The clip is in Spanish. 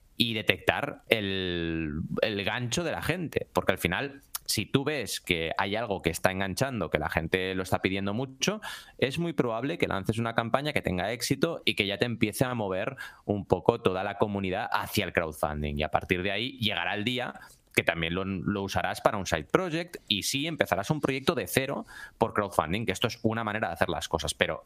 y detectar el, el gancho de la gente. Porque al final, si tú ves que hay algo que está enganchando, que la gente lo está pidiendo mucho, es muy probable que lances una campaña que tenga éxito y que ya te empiece a mover un poco toda la comunidad hacia el crowdfunding. Y a partir de ahí llegará el día que también lo, lo usarás para un side project, y sí empezarás un proyecto de cero por crowdfunding, que esto es una manera de hacer las cosas. Pero